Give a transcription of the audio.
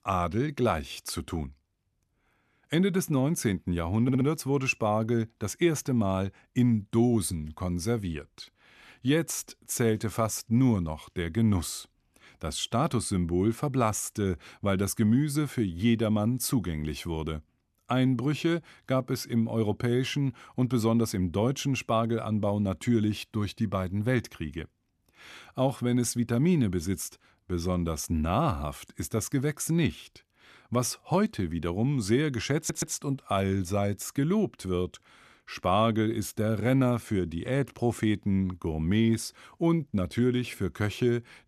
Adel gleichzutun. Ende des 19. Jahrhunderts wurde Spargel das erste Mal in Dosen konserviert. Jetzt zählte fast nur noch der Genuss. Das Statussymbol verblasste, weil das Gemüse für jedermann zugänglich wurde. Einbrüche gab es im europäischen und besonders im deutschen Spargelanbau natürlich durch die beiden Weltkriege. Auch wenn es Vitamine besitzt, besonders nahrhaft ist das Gewächs nicht. Was heute wiederum sehr geschätzt und allseits gelobt wird. Spargel ist der Renner für Diätpropheten, Gourmets und natürlich für Köche,